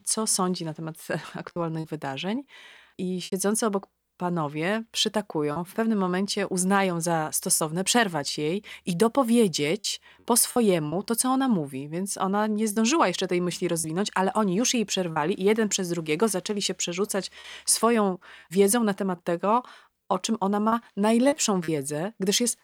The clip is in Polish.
co sądzi na temat aktualnych wydarzeń. I siedząca obok Panowie przytakują, w pewnym momencie uznają za stosowne, przerwać jej i dopowiedzieć po swojemu to, co ona mówi. Więc ona nie zdążyła jeszcze tej myśli rozwinąć, ale oni już jej przerwali i jeden przez drugiego zaczęli się przerzucać swoją wiedzą na temat tego, o czym ona ma najlepszą wiedzę, gdyż jest